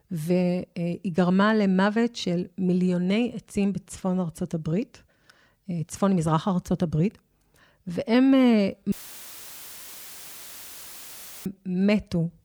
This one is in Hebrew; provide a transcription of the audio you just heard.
והיא גרמה למוות של מיליוני עצים בצפון ארצות הברית, צפון צפון-מזרח ארצות הברית, והם מתו